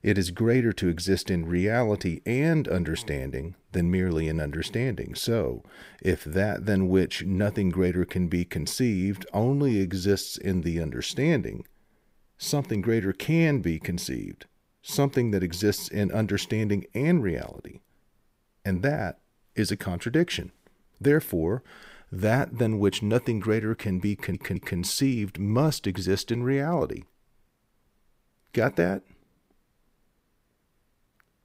It is greater to exist in reality and understanding than merely in understanding. So, if that than which nothing greater can be conceived only exists in the understanding, something greater can be conceived, something that exists in understanding and reality. And that is a contradiction. Therefore, that than which nothing greater can be conceived must exist in reality. Got that?